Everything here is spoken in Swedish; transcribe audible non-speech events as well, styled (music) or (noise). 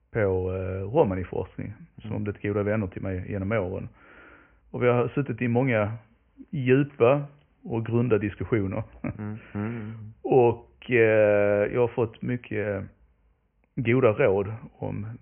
på romani-forskning, mm. som blivit goda vänner till mig genom åren. Och Vi har suttit i många djupa och grunda diskussioner. Mm. Mm. (laughs) och eh, Jag har fått mycket goda råd om